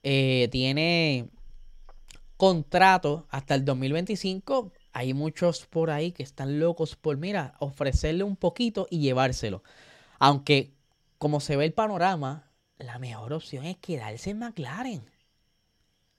eh, tiene contrato hasta el 2025, hay muchos por ahí que están locos por, mira, ofrecerle un poquito y llevárselo. Aunque, como se ve el panorama, la mejor opción es quedarse en McLaren.